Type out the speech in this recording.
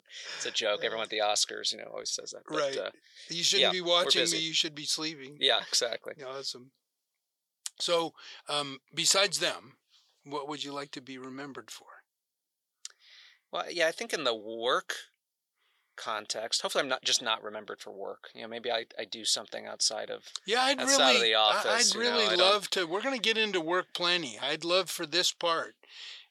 a joke, everyone at the Oscars, you know, always says that. Right? uh, You shouldn't be watching me. You should be sleeping. Yeah, exactly. Awesome. So, um, besides them, what would you like to be remembered for? Well, yeah, I think in the work context. Hopefully, I'm not just not remembered for work. You know, maybe I, I do something outside of yeah. I'd outside really, of the office, I'd you really know, love to. We're going to get into work plenty. I'd love for this part.